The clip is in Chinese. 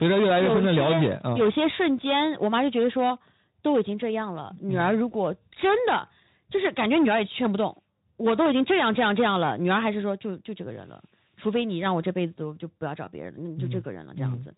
随着越来越深的了解，有,些,、啊、有些瞬间，我妈就觉得说，都已经这样了，女儿如果真的、嗯、就是感觉女儿也劝不动，我都已经这样这样这样了，女儿还是说就就这个人了。除非你让我这辈子都就不要找别人了，那你就这个人了这样子、嗯